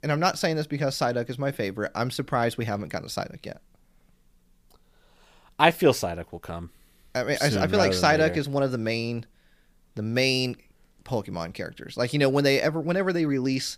and I'm not saying this because Psyduck is my favorite. I'm surprised we haven't gotten Psyduck yet. I feel Psyduck will come. I mean I, I feel like Psyduck later. is one of the main the main Pokemon characters. Like, you know, when they ever whenever they release